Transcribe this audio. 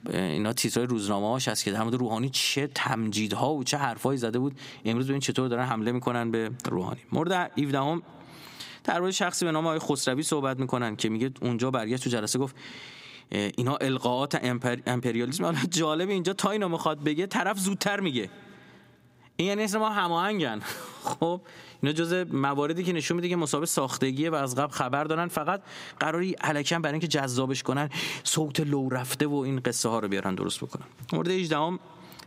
اینا تیترهای روزنامه هاش هست که در مورد روحانی چه تمجید ها و چه حرف هایی زده بود امروز به این چطور دارن حمله میکنن به روحانی مورد ایدهام، هم در شخصی به نام آقای خسروی صحبت میکنن که میگه اونجا برگشت تو جلسه گفت اینا القاعات امپر... امپریالیزم جالب اینجا تا اینو میخواد بگه طرف زودتر میگه این یعنی اسم ما همه خب اینا مواردی که نشون میده که مصاب ساختگیه و از قبل خبر دارن فقط قراری الکم برای اینکه جذابش کنن صوت لو رفته و این قصه ها رو بیارن درست بکنن مورد 18